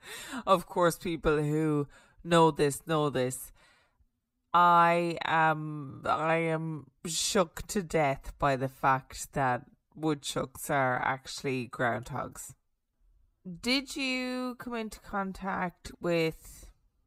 of course, people who know this know this. I am I am shook to death by the fact that woodchucks are actually groundhogs. Did you come into contact with